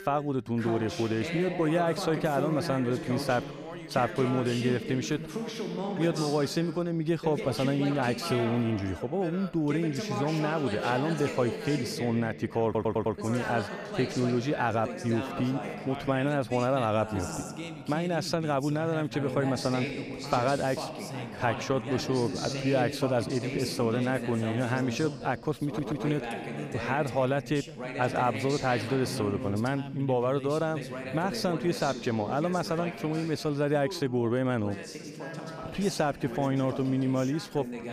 بوده تو دوره خودش میاد با یه عکسایی که الان مثلا داره تو این سب... سبک سبکای مدرن گرفته میشه میاد مقایسه میکنه میگه خب مثلا این عکس و اون اینجوری خب بابا اون دوره اینجوری چیزام نبوده الان بخوای خیلی سنتی کار کنی از تکنولوژی عقب بیفتی مطمئنا از هنرم عقب میفتی من این اصلا قبول ندارم که بخوای مثلا فقط عکس تک شات باشه توی عکسات از ادیت استفاده نکنه اینا همیشه عکاس میتونه تو هر حالت، از ابزار و تجهیزات استفاده کنه من این باور رو دارم مخصوصا توی سبک ما الان مثلا شما یه مثال زدی عکس گربه منو توی سبک فاین آرت و مینیمالیسم خب